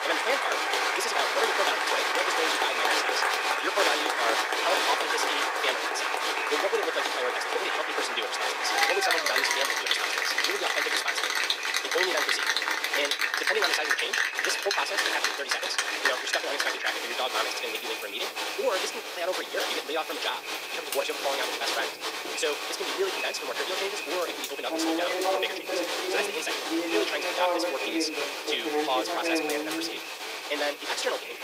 And then the plan part, this is about what are your core values, right? What is going to guide my next steps? If your core values are health, authenticity, family, let's say, well, what would it look like to prioritize those? What would a healthy person do in response to this? What would someone who values family do in response to this? What would the authentic response be? And only then proceed. And depending on the size of the change, this whole process can happen in 30 seconds. You know, you're stuck in unexpected traffic or your dog vomits. It's going to make you late for a meeting. Or this can play out over a year. You get laid off from a job. You have a divorce. You have a falling out with a best friend. So this can be really condensed for more trivial changes, or it can be opened up and slowed down for bigger changes. So that's the inside game, like really trying to adopt this four P's to pause, process, plan, and then proceed. And then the external game.